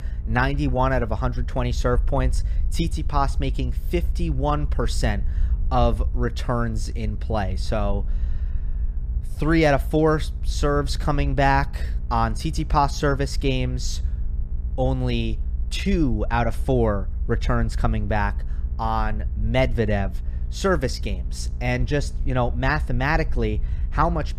91 out of 120 serve points tt pass making 51% of returns in play so three out of four serves coming back on tt pass service games only two out of four returns coming back on medvedev service games and just you know mathematically how much